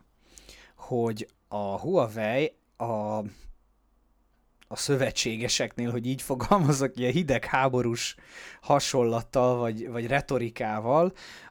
hogy a Huawei a, a szövetségeseknél, hogy így fogalmazok, ilyen hidegháborús hasonlattal vagy, vagy retorikával,